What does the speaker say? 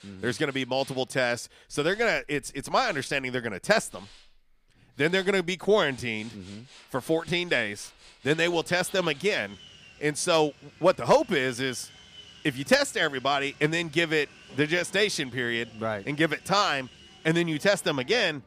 There's going to be multiple tests. So they're going to it's it's my understanding they're going to test them. Then they're going to be quarantined mm-hmm. for 14 days. Then they will test them again. And so, what the hope is is if you test everybody and then give it the gestation period right. and give it time, and then you test them again